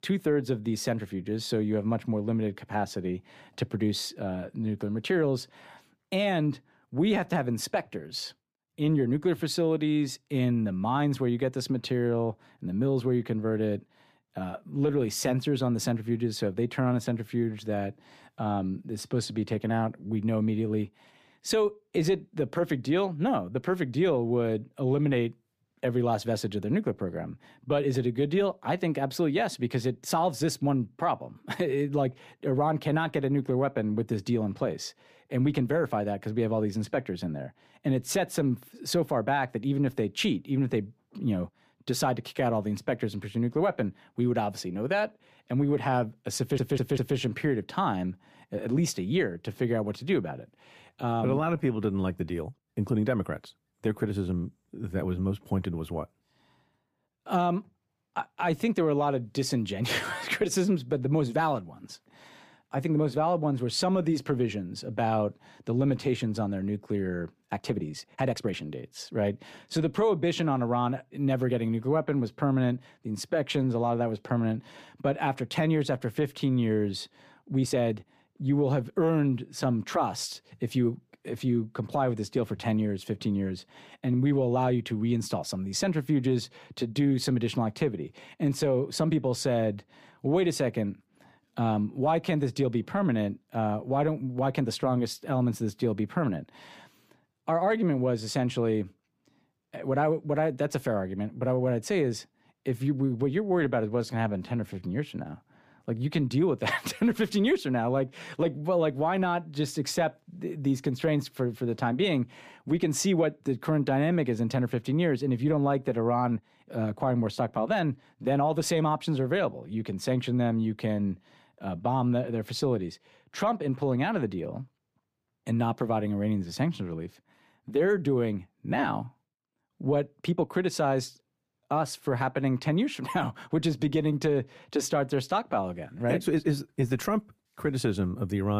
two thirds of these centrifuges, so you have much more limited capacity to produce uh, nuclear materials. And we have to have inspectors in your nuclear facilities, in the mines where you get this material, in the mills where you convert it, uh, literally, sensors on the centrifuges. So if they turn on a centrifuge that um, is supposed to be taken out, we know immediately. So, is it the perfect deal? No. The perfect deal would eliminate every last vestige of their nuclear program. But is it a good deal? I think absolutely yes because it solves this one problem. it, like Iran cannot get a nuclear weapon with this deal in place. And we can verify that because we have all these inspectors in there. And it sets them so far back that even if they cheat, even if they, you know, decide to kick out all the inspectors and push a nuclear weapon we would obviously know that and we would have a sufficient period of time at least a year to figure out what to do about it um, but a lot of people didn't like the deal including democrats their criticism that was most pointed was what um, I, I think there were a lot of disingenuous criticisms but the most valid ones i think the most valid ones were some of these provisions about the limitations on their nuclear activities had expiration dates right so the prohibition on iran never getting a nuclear weapon was permanent the inspections a lot of that was permanent but after 10 years after 15 years we said you will have earned some trust if you if you comply with this deal for 10 years 15 years and we will allow you to reinstall some of these centrifuges to do some additional activity and so some people said well, wait a second um, why can't this deal be permanent? Uh, why don't why can't the strongest elements of this deal be permanent? Our argument was essentially, what I what I, that's a fair argument. But I, what I'd say is, if you what you're worried about is what's going to happen ten or fifteen years from now, like you can deal with that ten or fifteen years from now. Like like well, like why not just accept th- these constraints for for the time being? We can see what the current dynamic is in ten or fifteen years, and if you don't like that Iran uh, acquiring more stockpile, then then all the same options are available. You can sanction them. You can uh, bomb the, their facilities, Trump, in pulling out of the deal and not providing Iranians a sanctions relief, they're doing now what people criticized us for happening 10 years from now, which is beginning to, to start their stockpile again. Right and So is, is, is the Trump criticism of the